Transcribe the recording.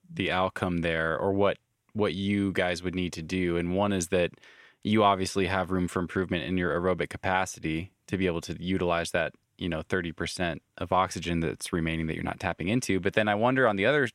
the outcome there, or what what you guys would need to do and one is that you obviously have room for improvement in your aerobic capacity to be able to utilize that, you know, 30% of oxygen that's remaining that you're not tapping into but then i wonder on the other